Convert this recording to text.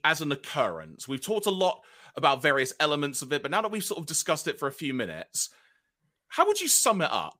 as an occurrence. We've talked a lot about various elements of it, but now that we've sort of discussed it for a few minutes, how would you sum it up